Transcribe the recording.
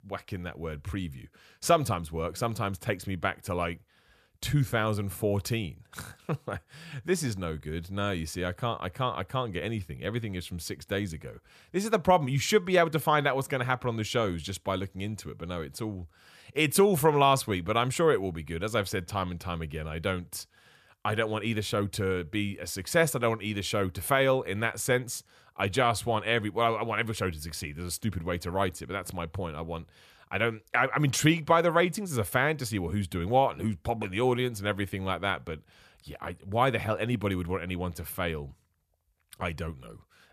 whack in that word preview. Sometimes works, sometimes takes me back to like. 2014 this is no good no you see I can't I can't I can't get anything everything is from six days ago this is the problem you should be able to find out what's going to happen on the shows just by looking into it but no it's all it's all from last week but I'm sure it will be good as I've said time and time again I don't I don't want either show to be a success I don't want either show to fail in that sense I just want every well I want every show to succeed there's a stupid way to write it but that's my point I want I don't. I'm intrigued by the ratings as a fan to see who's doing what and who's popping in the audience and everything like that. But yeah, I, why the hell anybody would want anyone to fail, I don't know.